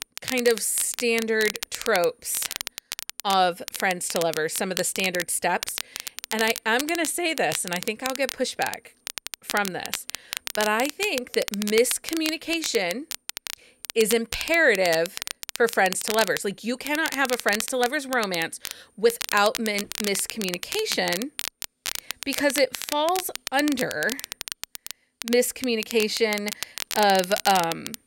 kind of standard tropes of friends to lovers, some of the standard steps. And I, I'm gonna say this, and I think I'll get pushback from this, but I think that miscommunication is imperative for friends to lovers. Like, you cannot have a friends to lovers romance without miscommunication because it falls under miscommunication. Of um,